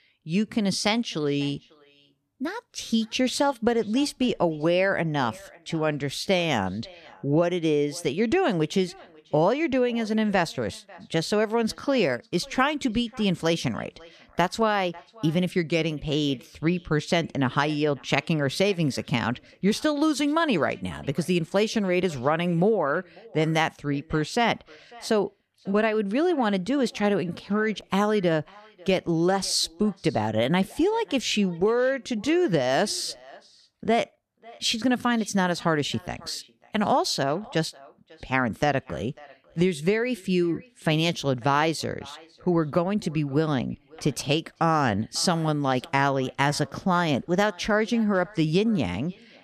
you can essentially not teach yourself, but at least be aware enough to understand what it is that you're doing, which is. All you're doing as an investor, just so everyone's clear, is trying to beat the inflation rate. That's why, even if you're getting paid 3% in a high yield checking or savings account, you're still losing money right now because the inflation rate is running more than that 3%. So, what I would really want to do is try to encourage Allie to get less spooked about it. And I feel like if she were to do this, that she's going to find it's not as hard as she thinks. And also, just parenthetically, there's very few financial advisors who are going to be willing to take on someone like Allie as a client without charging her up the yin yang